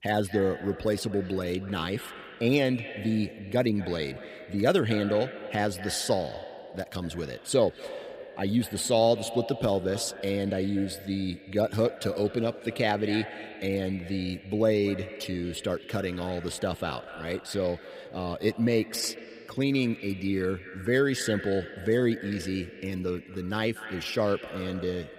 has the replaceable blade knife and the gutting blade. The other handle has the saw that comes with it. So, I use the saw to split the pelvis, and I use the gut hook to open up the cavity, and the blade to start cutting all the stuff out. Right, so uh, it makes cleaning a deer very simple, very easy, and the the knife is sharp. And